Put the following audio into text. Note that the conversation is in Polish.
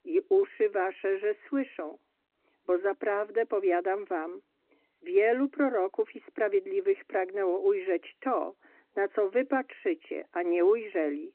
i uszy wasze, że słyszą. Bo zaprawdę powiadam wam, wielu proroków i sprawiedliwych pragnęło ujrzeć to, na co Wy patrzycie, a nie ujrzeli